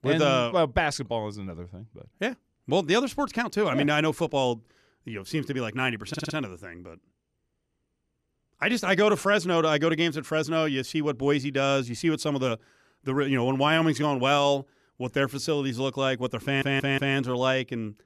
With, and, uh, well, basketball is another thing, but yeah. Well, the other sports count too. Yeah. I mean, I know football, you know, seems to be like 90% of the thing, but I just I go to Fresno, I go to games at Fresno. You see what Boise does, you see what some of the the, you know when wyoming's going well what their facilities look like what their fans are like and